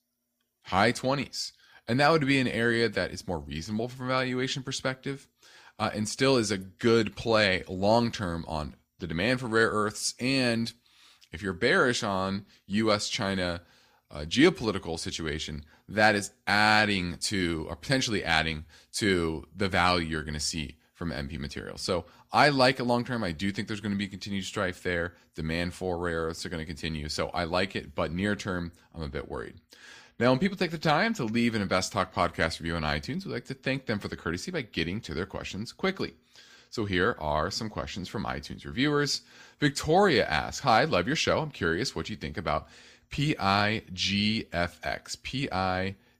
high 20s and that would be an area that is more reasonable from a valuation perspective uh, and still is a good play long term on the demand for rare earths and if you're bearish on us china uh, geopolitical situation that is adding to or potentially adding to the value you're going to see from mp materials so i like it long term i do think there's going to be continued strife there demand for rare earths are going to continue so i like it but near term i'm a bit worried now, when people take the time to leave an Invest Talk podcast review on iTunes, we like to thank them for the courtesy by getting to their questions quickly. So, here are some questions from iTunes reviewers. Victoria asks, "Hi, love your show. I'm curious what you think about PIGFX.